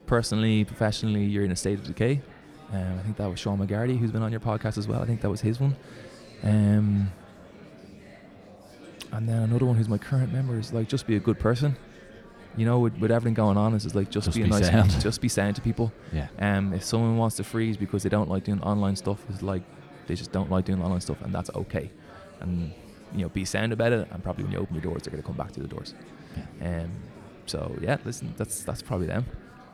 personally, professionally, you're in a state of decay. Um I think that was Sean McGarty who's been on your podcast as well. I think that was his one. Um and then another one who's my current member is like just be a good person. You know, with, with everything going on is it's just like just, just be, be a nice help. just be sound to people. Yeah. Um if someone wants to freeze because they don't like doing online stuff, it's like they just don't like doing online stuff and that's okay. And you know, be sound about it, and probably when you open your doors, they're going to come back to the doors. Yeah. Um. So yeah, listen, that's that's probably them.